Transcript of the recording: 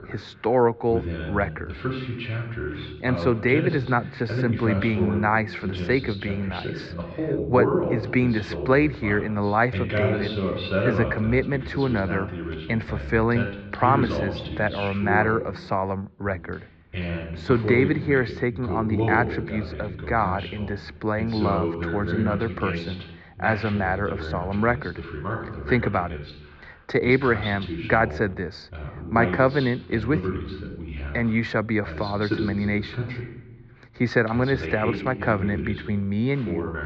historical record. And so, David is not just simply being nice for the sake of being nice. What is being displayed here in the life of David is a commitment to another and fulfilling promises that are a matter of solemn record. So, David here is taking on the attributes of God in displaying love towards another person as a matter of solemn record. Think about it. To Abraham, God said this My covenant is with you. And you shall be a father to many nations. He said, I'm going to establish my covenant between me and you